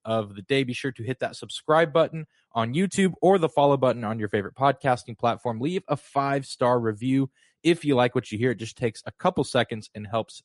of the day, be sure to hit that subscribe button on YouTube or the follow button on your favorite podcasting platform. Leave a five-star review if you like what you hear, it just takes a couple seconds and helps